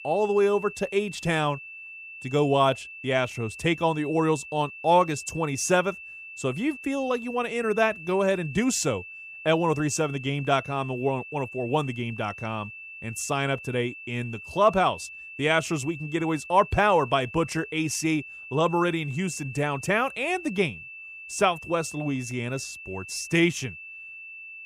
all the way over to H Town to go watch the Astros take on the Orioles on August 27th. So if you feel like you want to enter that, go ahead and do so at 1037thegame.com and 1041thegame.com and sign up today in the clubhouse. The Astros' weekend getaways are powered by Butcher AC, lumberidian in Houston downtown, and the game, Southwest Louisiana Sports Station.